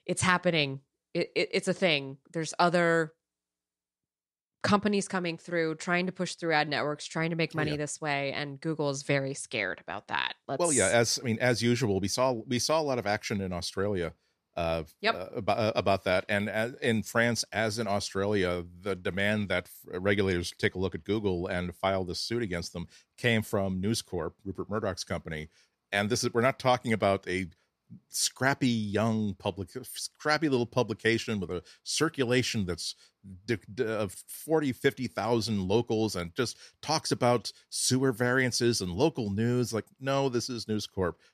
it's happening. It, it, it's a thing. There's other companies coming through trying to push through ad networks, trying to make money yeah. this way, and Google is very scared about that. Let's, well, yeah. As I mean, as usual, we saw we saw a lot of action in Australia. Uh, yep. uh, ab- about that and as, in France as in Australia the demand that f- regulators take a look at Google and file the suit against them came from News Corp Rupert Murdoch's company and this is we're not talking about a scrappy young public scrappy little publication with a circulation that's of d- d- 40 50,000 locals and just talks about sewer variances and local news like no this is News Corp